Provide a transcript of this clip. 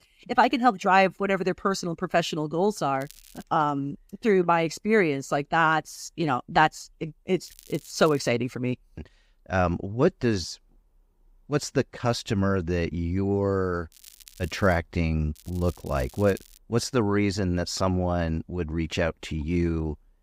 if I can help drive whatever their personal professional goals are um, through my experience, like that's you know that's it, it's it's so exciting for me. Um, what does what's the customer that you're? attracting look like what what's the reason that someone would reach out to you